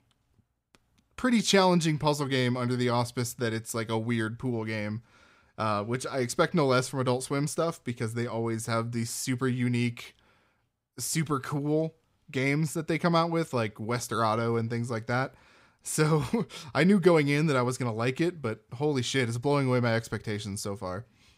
pretty challenging puzzle game under the auspice that it's like a weird pool game. Uh, which I expect no less from Adult Swim stuff because they always have these super unique, super cool games that they come out with, like Wester Auto and things like that. So I knew going in that I was gonna like it, but holy shit, it's blowing away my expectations so far.